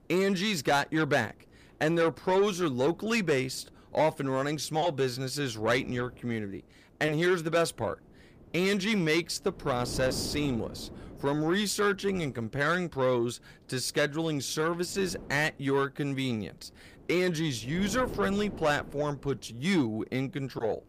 Angie's got your back, and their pros are locally based, often running small businesses right in your community. And here's the best part Angie makes the process seamless from researching and comparing pros to scheduling services at your convenience. Angie's user friendly platform puts you in control.